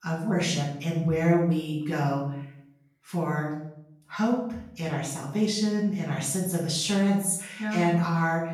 of worship and where we go for. Hope and our salvation and our sense of assurance yeah. and our